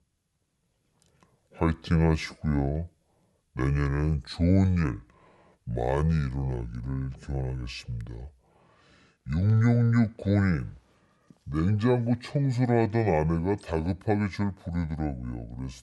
화이팅 하시고요. 내년에는 좋은 일 많이 일어나기를 기원하겠습니다. 6 6 6군님 냉장고 청소를 하던 아내가 다급하게 절 부르더라고요.